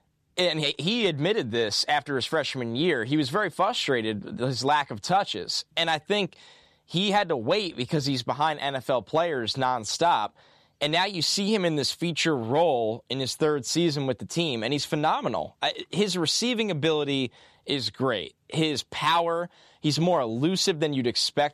and he admitted this after his freshman year, he was very frustrated with his lack of touches. And I think he had to wait because he's behind NFL players nonstop. And now you see him in this feature role in his third season with the team, and he's phenomenal. His receiving ability is great. His power, he's more elusive than you'd